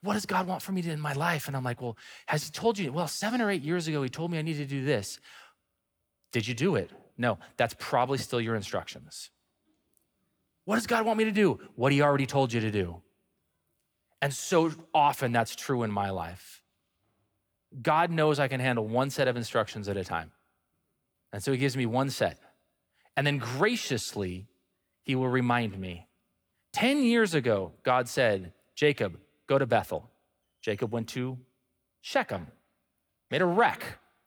What does God want for me to do in my life? And I'm like, Well, has He told you? Well, seven or eight years ago, He told me I needed to do this. Did you do it? No, that's probably still your instructions. What does God want me to do? What he already told you to do. And so often that's true in my life. God knows I can handle one set of instructions at a time. And so he gives me one set. And then graciously he will remind me. Ten years ago, God said, Jacob, go to Bethel. Jacob went to Shechem, made a wreck